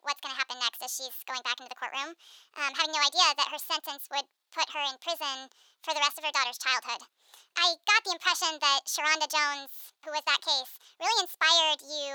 what's going to happen next as she's going back into the courtroom, um, having no idea that her sentence would put her in prison for the rest of her daughter's childhood. I got the impression that Sharonda Jones, who was that case, really inspired you